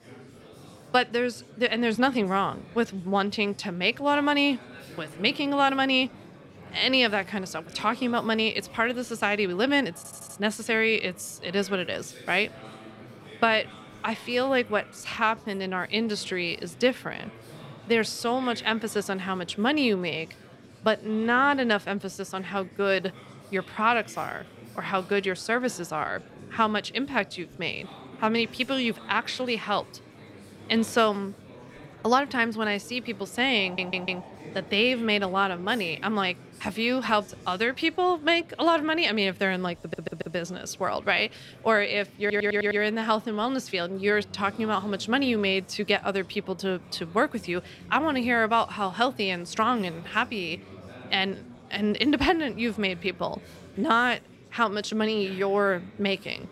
but there's and there's nothing wrong with wanting to make a lot of money with making a lot of money any of that kind of stuff with talking about money it's part of the society we live in it's necessary it's it is what it is right but i feel like what's happened in our industry is different there's so much emphasis on how much money you make but not enough emphasis on how good your products are or how good your services are, how much impact you've made, how many people you've actually helped. And so a lot of times when I see people saying that they've made a lot of money, I'm like, have you helped other people make a lot of money? I mean, if they're in like the business world, right? Or if you're in the health and wellness field and you're talking about how much money you made to get other people to to work with you, I want to hear about how healthy and strong and happy and and independent, you've made people, not how much money you're making,